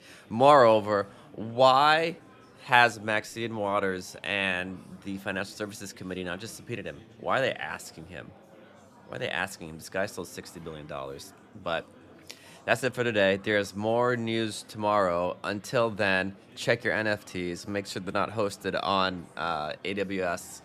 Moreover, why has Maxine Waters and the Financial Services Committee not just subpoenaed him? Why are they asking him? Why are they asking him? This guy sold sixty billion dollars. But that's it for today. There is more news tomorrow. Until then, check your NFTs. Make sure they're not hosted on uh, AWS